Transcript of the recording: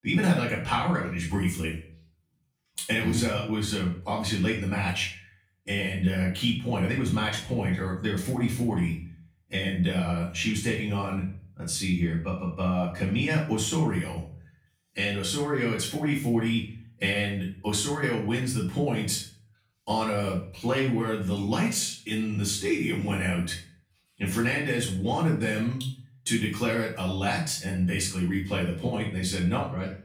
they even had like a power outage briefly. And it mm-hmm. was uh was uh, obviously late in the match. And uh, key point, I think it was match point, or they were 40-40. And uh, she was taking on, let's see here, Camilla Osorio. And Osorio, it's 40-40. And Osorio wins the point on a play where the lights in the stadium went out. And Fernandez wanted them... To declare it a let and basically replay the point, they said no. Right.